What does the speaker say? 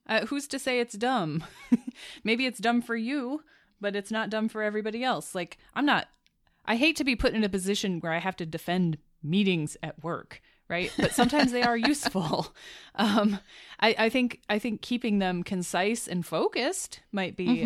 uh, who's to say it's dumb maybe it's dumb for you but it's not dumb for everybody else like i'm not i hate to be put in a position where i have to defend meetings at work right but sometimes they are useful um, I, I think I think keeping them concise and focused might be